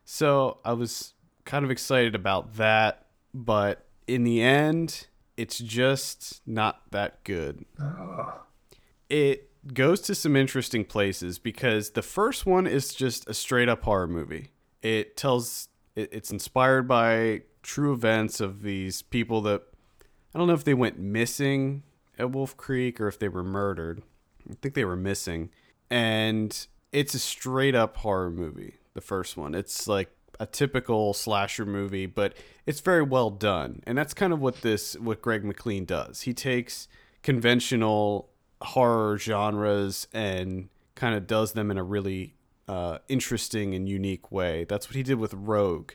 So I was Kind of excited about that, but in the end, it's just not that good. Ugh. It goes to some interesting places because the first one is just a straight up horror movie. It tells, it's inspired by true events of these people that I don't know if they went missing at Wolf Creek or if they were murdered. I think they were missing. And it's a straight up horror movie, the first one. It's like, a typical slasher movie but it's very well done and that's kind of what this what greg mclean does he takes conventional horror genres and kind of does them in a really uh, interesting and unique way that's what he did with rogue